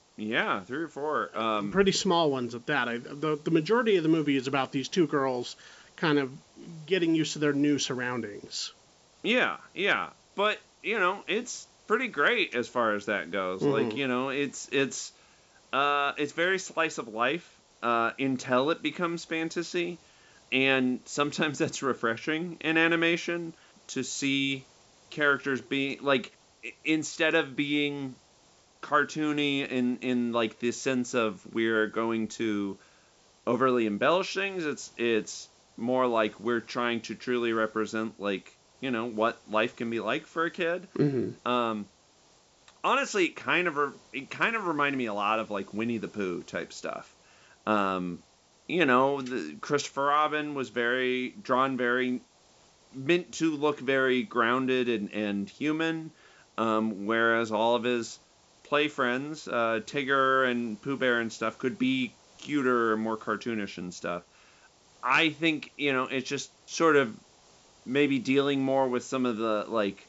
yeah three or four um, pretty small ones at that i the, the majority of the movie is about these two girls kind of getting used to their new surroundings yeah yeah but you know it's pretty great as far as that goes mm-hmm. like you know it's it's uh it's very slice of life uh until it becomes fantasy and sometimes that's refreshing in animation to see characters being like instead of being cartoony in in like the sense of we're going to overly embellish things it's it's more like we're trying to truly represent like you know what life can be like for a kid mm-hmm. um honestly it kind of re- it kind of reminded me a lot of like winnie the pooh type stuff um you know, the, Christopher Robin was very drawn, very meant to look very grounded and, and human. Um, whereas all of his play friends, uh, Tigger and Pooh Bear and stuff, could be cuter and more cartoonish and stuff. I think, you know, it's just sort of maybe dealing more with some of the like